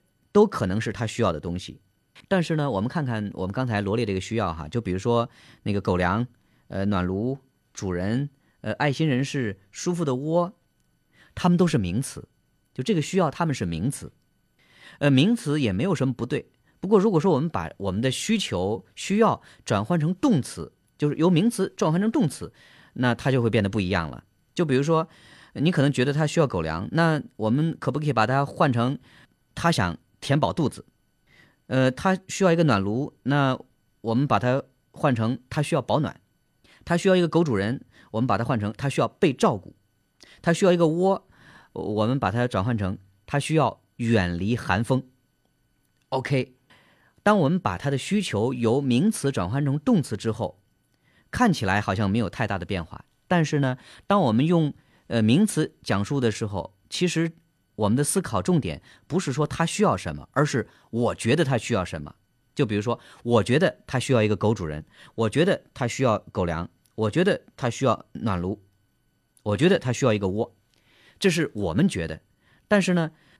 都可能是它需要的东西，但是呢，我们看看我们刚才罗列这个需要哈，就比如说那个狗粮，呃，暖炉，主人，呃，爱心人士，舒服的窝，它们都是名词，就这个需要它们是名词，呃，名词也没有什么不对。不过如果说我们把我们的需求需要转换成动词，就是由名词转换成动词，那它就会变得不一样了。就比如说，你可能觉得它需要狗粮，那我们可不可以把它换成他想？填饱肚子，呃，它需要一个暖炉。那我们把它换成它需要保暖。它需要一个狗主人，我们把它换成它需要被照顾。它需要一个窝，我们把它转换成它需要远离寒风。OK，当我们把它的需求由名词转换成动词之后，看起来好像没有太大的变化。但是呢，当我们用呃名词讲述的时候，其实。我们的思考重点不是说它需要什么，而是我觉得它需要什么。就比如说，我觉得它需要一个狗主人，我觉得它需要狗粮，我觉得它需要暖炉，我觉得它需要一个窝。这是我们觉得，但是呢，呃